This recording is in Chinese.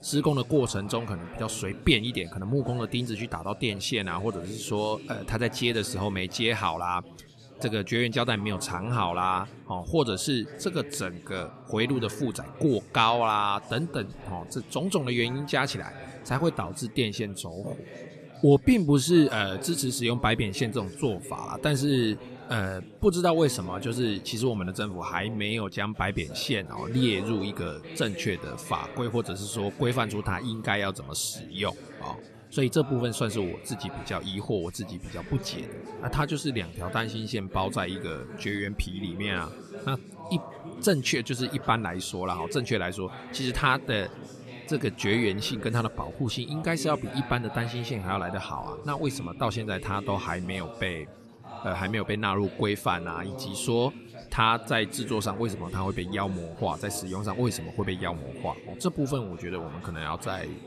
施工的过程中可能比较随便一点，可能木工的钉子去打到电线啊，或者是说呃他在接的时候没接好啦，这个绝缘胶带没有缠好啦，哦，或者是这个整个回路的负载过高啦，等等，哦，这种种的原因加起来才会导致电线走火。我并不是呃支持使用白扁线这种做法啦，但是。呃，不知道为什么，就是其实我们的政府还没有将白扁线哦列入一个正确的法规，或者是说规范出它应该要怎么使用啊、哦。所以这部分算是我自己比较疑惑，我自己比较不解的。那它就是两条单芯线包在一个绝缘皮里面啊。那一正确就是一般来说啦，哈，正确来说，其实它的这个绝缘性跟它的保护性应该是要比一般的单芯线还要来得好啊。那为什么到现在它都还没有被？呃，还没有被纳入规范啊，以及说它在制作上为什么它会被妖魔化，在使用上为什么会被妖魔化？哦，这部分我觉得我们可能要在